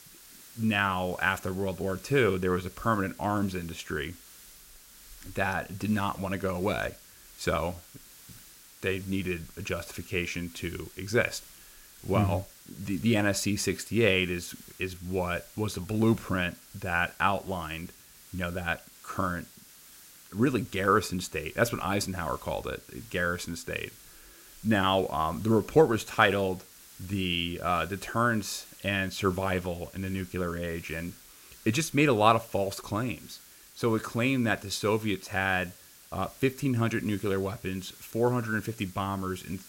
Now, after World War II, there was a permanent arms industry that did not want to go away, so they needed a justification to exist. Well, mm-hmm. the the NSC 68 is is what was the blueprint that outlined, you know, that current really garrison state that's what eisenhower called it garrison state now um, the report was titled the deterrence uh, and survival in the nuclear age and it just made a lot of false claims so it claimed that the soviets had uh, 1500 nuclear weapons 450 bombers and